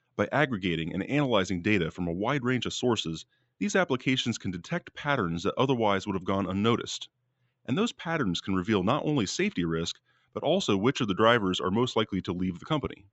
By aggregating and analyzing data from a wide range of sources, these applications can detect patterns that otherwise would have gone unnoticed. And those patterns can reveal not only safety risk, but also, which of the drivers are most likely to leave the company?